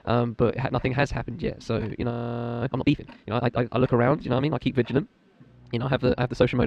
Um, but it ha- nothing has happened yet. So you know, I'm not beefing. You know, I I I look around. You know, what I mean, I keep vigilant. You know, I have the I have the social